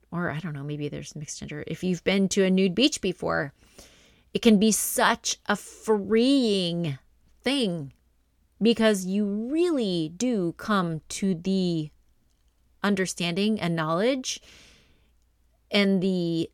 or i don't know maybe there's mixed gender if you've been to a nude beach before it can be such a freeing thing because you really do come to the understanding and knowledge and the